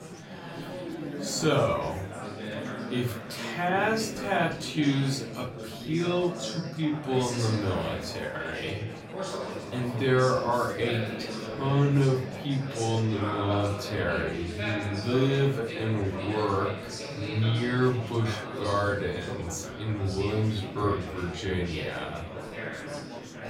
So, if Taz tattoos appeal to people in the military, and there are a ton of people in the military who live and work near Bush Gardens in Williamsburg, Virginia.